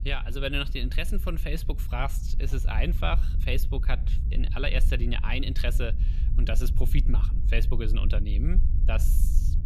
Ja, also, wenn du nach den Interessen von Facebook fragst, ist es einfach. Facebook hat in allererster Linie ein Interesse und das ist Profit machen. Facebook ist ein Unternehmen, das.